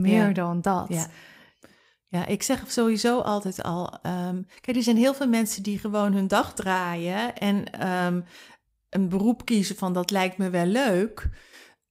meer ja. dan dat. Ja. ja, ik zeg sowieso altijd al: um, Kijk, er zijn heel veel mensen die gewoon hun dag draaien en um, een beroep kiezen van dat lijkt me wel leuk.